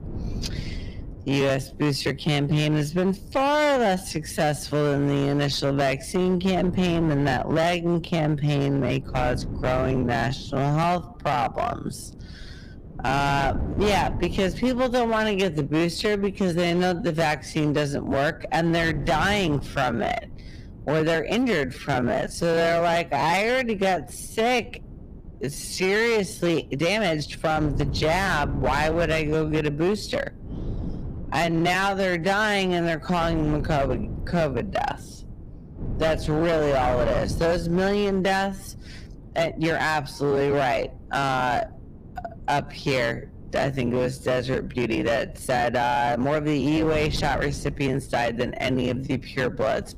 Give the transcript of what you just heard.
the us booster campaign has been far less successful than the initial vaccine campaign and that lagging campaign may cause growing national health problems Uh, yeah because people don't want to get the booster because they know the vaccine doesn't work and they're dying from it or they're injured from it so they're like i already got sick seriously damaged from the jab why would i go get a booster and now they're dying and they're calling them covid, COVID deaths that's really all it is those million deaths and you're absolutely right Uh, up here, I think it was Desert Beauty that said uh, more of the EUA shot recipients died than any of the pure bloods